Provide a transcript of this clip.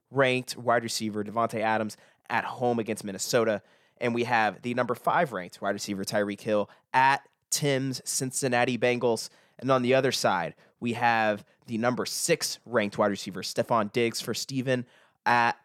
ranked wide receiver, Devonte Adams, at home against Minnesota. And we have the number five ranked wide receiver, Tyreek Hill, at Tim's Cincinnati Bengals. And on the other side, we have the number six ranked wide receiver, Stephon Diggs, for Stephen at,